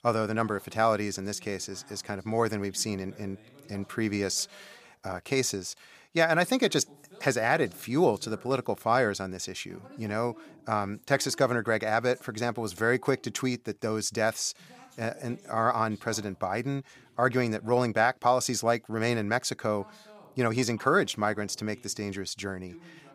although the number of fatalities in this case is is kind of more than we've seen in in in previous uh, cases. Yeah, and I think it just has added fuel to the political fires on this issue. you know um, Texas Governor Greg Abbott, for example, was very quick to tweet that those deaths uh, in, are on President Biden, arguing that rolling back policies like remain in Mexico, you know he's encouraged migrants to make this dangerous journey.